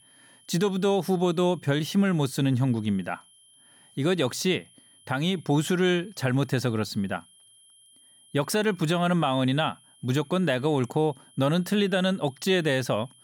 지도부도 후보도 별 힘을 못 쓰는 형국입니다. 이것 역시 당이 보수를 잘못해서 그렇습니다. 역사를 부정하는 망언이나 무조건 내가 옳고 너는 틀리다는 억지에 대해서